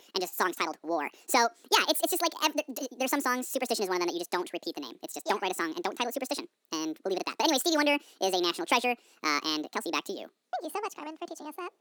and just songs titled "War." So yeah, it's it's just like ev- there, d- there's some songs. "Superstition" is one of them that you just don't repeat the name. It's just yeah. don't write a song and don't title it "Superstition," and we'll leave it at that. But anyway, Stevie Wonder is a national treasure. Uh, and Kelsey, back to you. Thank you so much, Carmen, for teaching us that.